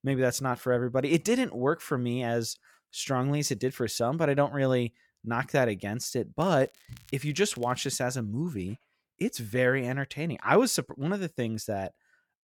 maybe that's not for everybody. It didn't work for me as strongly as it did for some, but I don't really knock that against it. But if you just watch this as a movie, it's very entertaining. I was supr- one of the things that